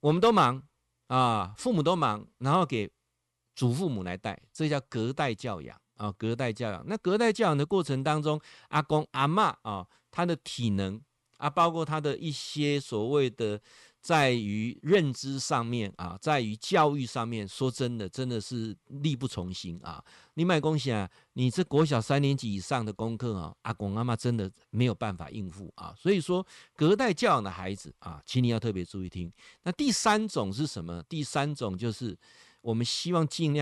？我们都忙啊，父母都忙，然后给祖父母来带，这叫隔代教养。啊，隔代教养，那隔代教养的过程当中，阿公阿嬷啊，他的体能啊，包括他的一些所谓的，在于认知上面啊，在于教育上面，说真的，真的是力不从心啊。你买恭喜啊，你这国小三年级以上的功课啊，阿公阿嬷真的没有办法应付啊。所以说，隔代教养的孩子啊，请你要特别注意听。那第三种是什么？第三种就是我们希望尽